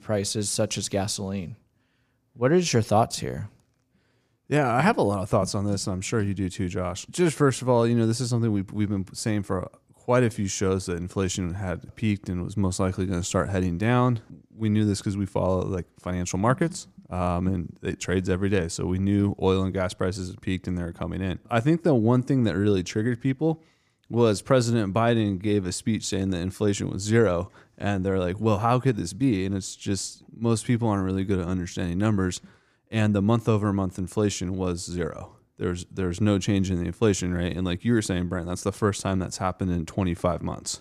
prices such as gasoline. What is your thoughts here? Yeah, I have a lot of thoughts on this, and I'm sure you do too, Josh. Just first of all, you know, this is something we've, we've been saying for quite a few shows that inflation had peaked and was most likely going to start heading down. We knew this because we follow, like, financial markets, um, and it trades every day, so we knew oil and gas prices had peaked and they were coming in. I think the one thing that really triggered people was President Biden gave a speech saying that inflation was zero, and they're like, "Well, how could this be?" And it's just most people aren't really good at understanding numbers. And the month-over-month month inflation was zero. There's there's no change in the inflation rate, and like you were saying, Brent, that's the first time that's happened in 25 months.